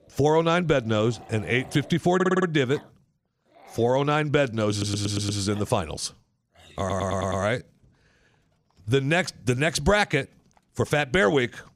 four hundred nine bednose and eight fifty four divot. Four hundred nine bednose is in the finals. All right. The next the next bracket for Fat Bear Week.